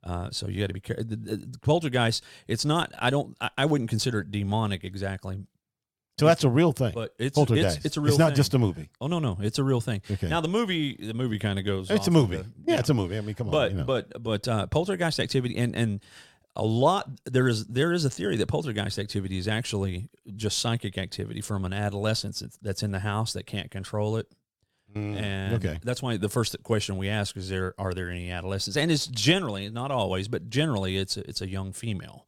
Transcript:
so you got to be careful. Poltergeist. It's not. I don't. I, I wouldn't consider it demonic exactly. So that's a real thing. But it's poltergeist. It's, it's a real. It's not thing. just a movie. Oh no no it's a real thing. Okay. Now the movie the movie kind of goes. It's off a movie. A, yeah, know, it's a movie. I mean, come on. But you know. but but uh, poltergeist activity and, and a lot there is there is a theory that poltergeist activity is actually just psychic activity from an adolescence that's in the house that can't control it. And okay. that's why the first question we ask is there are there any adolescents? And it's generally not always, but generally it's a, it's a young female